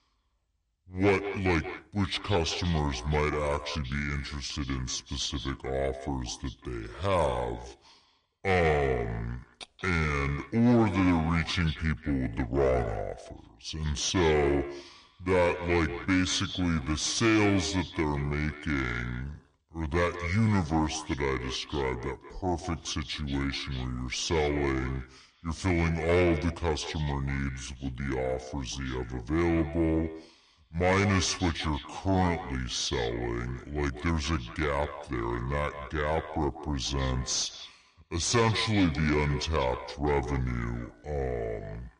what like which customers might actually be interested in specific offers that they have um and or that they're reaching people with the wrong offers and so that like basically the sales that they're making or that universe that i described that perfect situation where you're selling you're filling all of the customer needs with the offers that you have available minus what you're currently selling like there's a gap there and that gap represents essentially the untapped revenue um